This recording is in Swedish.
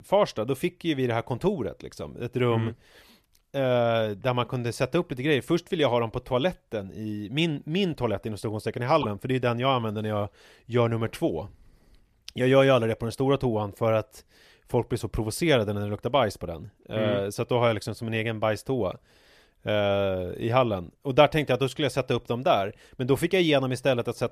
Farsta, då fick ju vi det här kontoret liksom. Ett rum mm. eh, där man kunde sätta upp lite grejer. Först vill jag ha dem på toaletten i min, min toalett inom i hallen. För det är den jag använder när jag gör nummer två. Jag gör ju alla det på den stora toan för att folk blir så provocerade när det luktar bajs på den. Mm. Uh, så att då har jag liksom som en egen bajstoa uh, i hallen. Och där tänkte jag att då skulle jag sätta upp dem där. Men då fick jag igenom istället att